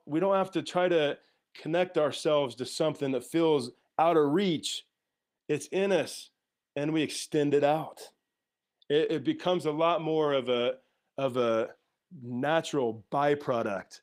we don't have to try to connect ourselves to something that feels out of reach. It's in us and we extend it out. It, it becomes a lot more of a, of a natural byproduct